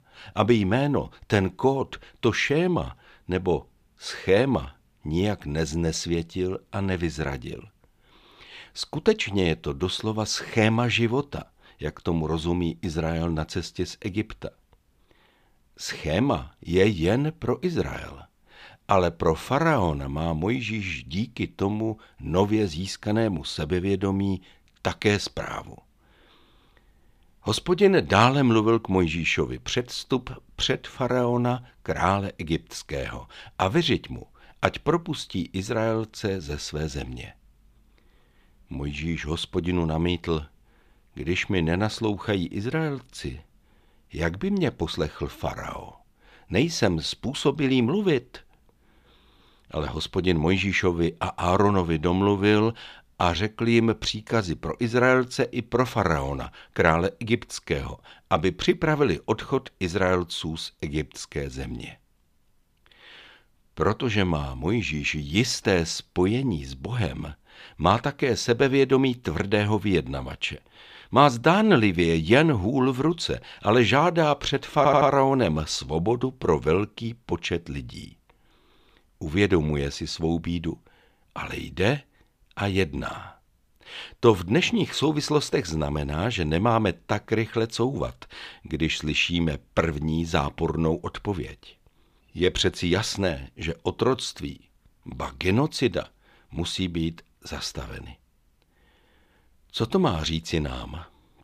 aby jméno, ten kód, to šéma nebo schéma nijak neznesvětil a nevyzradil. Skutečně je to doslova schéma života, jak tomu rozumí Izrael na cestě z Egypta. Schéma je jen pro Izrael ale pro faraona má Mojžíš díky tomu nově získanému sebevědomí také zprávu. Hospodin dále mluvil k Mojžíšovi předstup před faraona krále egyptského a vyřiť mu, ať propustí Izraelce ze své země. Mojžíš hospodinu namítl, když mi nenaslouchají Izraelci, jak by mě poslechl farao? Nejsem způsobilý mluvit, ale Hospodin Mojžíšovi a Áronovi domluvil a řekl jim příkazy pro Izraelce i pro faraona, krále egyptského, aby připravili odchod Izraelců z egyptské země. Protože má Mojžíš jisté spojení s Bohem, má také sebevědomí tvrdého vyjednavače. Má zdánlivě jen hůl v ruce, ale žádá před faraonem svobodu pro velký počet lidí. Uvědomuje si svou bídu, ale jde a jedná. To v dnešních souvislostech znamená, že nemáme tak rychle couvat, když slyšíme první zápornou odpověď. Je přeci jasné, že otroctví, ba genocida, musí být zastaveny. Co to má říci nám?